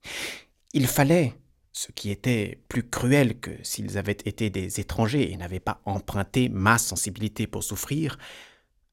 Il fallait, ce qui était plus cruel que s'ils avaient été des étrangers et n'avaient pas emprunté ma sensibilité pour souffrir,